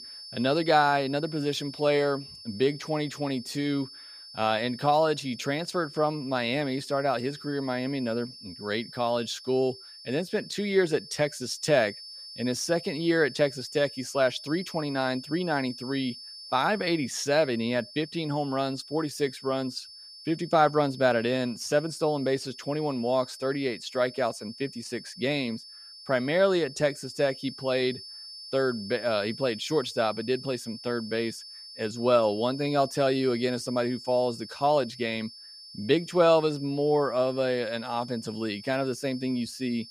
another guy, another position player, big 2022. Uh, in college, he transferred from Miami, he started out his career in Miami, another great college school, and then spent two years at Texas Tech. In his second year at Texas Tech, he slashed 329, 393, 587. He had 15 home runs, 46 runs, 55 runs batted in, seven stolen bases, 21 walks, 38 strikeouts, and 56 games. Primarily at Texas Tech, he played third, uh, he played shortstop, but did play some third base as well. One thing I'll tell you again, as somebody who follows the college game, Big 12 is more of an offensive league, kind of the same thing you see